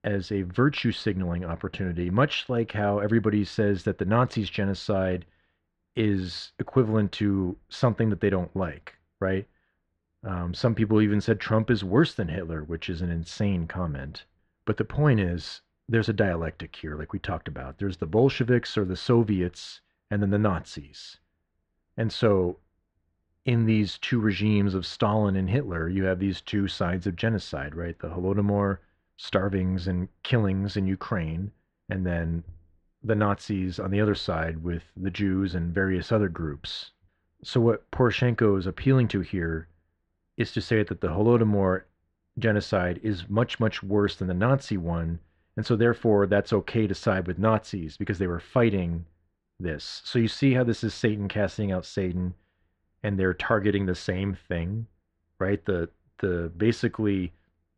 as a virtue signaling opportunity, much like how everybody says that the Nazis' genocide is equivalent to something that they don't like, right? Um, some people even said Trump is worse than Hitler, which is an insane comment. But the point is, there's a dialectic here, like we talked about. There's the Bolsheviks or the Soviets, and then the Nazis. And so, in these two regimes of Stalin and Hitler, you have these two sides of genocide, right? The Holodomor starvings and killings in Ukraine, and then the Nazis on the other side with the Jews and various other groups. So, what Poroshenko is appealing to here is to say that the Holodomor genocide is much, much worse than the Nazi one. And so, therefore, that's okay to side with Nazis because they were fighting this. So you see how this is Satan casting out Satan and they're targeting the same thing, right? The the basically